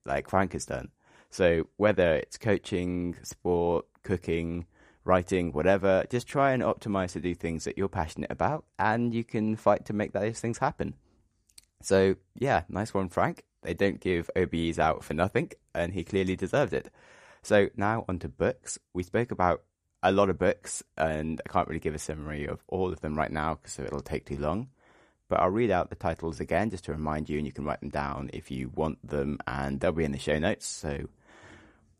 like Frank has done. So, whether it's coaching, sport, cooking writing whatever just try and optimize to do things that you're passionate about and you can fight to make those things happen so yeah nice one frank they don't give obe's out for nothing and he clearly deserved it so now on to books we spoke about a lot of books and i can't really give a summary of all of them right now because it'll take too long but i'll read out the titles again just to remind you and you can write them down if you want them and they'll be in the show notes so